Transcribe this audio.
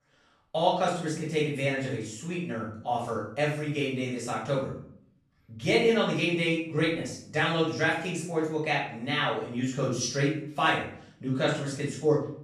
All customers can take advantage of a sweetener offer every game day this October. Get in on the game day greatness. Download the DraftKings sportsbook app now and use code STRAIGHTFIRE. New customers can score